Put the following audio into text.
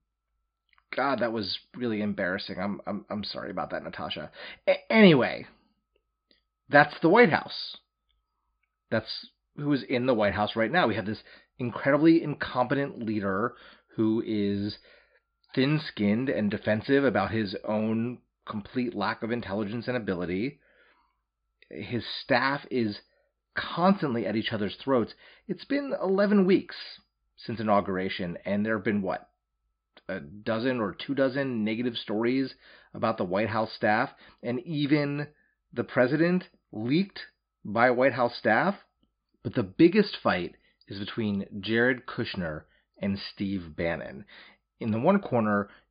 God, that was really embarrassing. I'm I'm I'm sorry about that, Natasha. A- anyway, that's the White House. That's who is in the White House right now? We have this incredibly incompetent leader who is thin skinned and defensive about his own complete lack of intelligence and ability. His staff is constantly at each other's throats. It's been 11 weeks since inauguration, and there have been, what, a dozen or two dozen negative stories about the White House staff and even the president leaked by White House staff. But the biggest fight is between Jared Kushner and Steve Bannon. In the one corner,